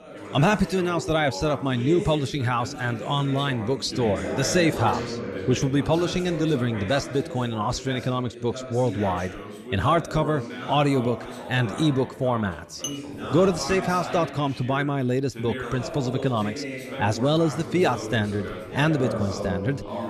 I'm happy to announce that I have set up my new publishing house and online bookstore, The Safe House, which will be publishing and delivering the best Bitcoin and Austrian economics books worldwide in hardcover, audiobook, and ebook formats. Go to the safehouse.com to buy my latest book, Principles of Economics, as well as the Fiat Standard and the Bitcoin Standard.